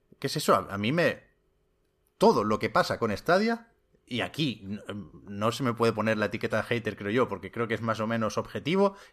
¿Qué es eso? A mí me. Todo lo que pasa con Stadia. Y aquí no se me puede poner la etiqueta de hater, creo yo, porque creo que es más o menos objetivo.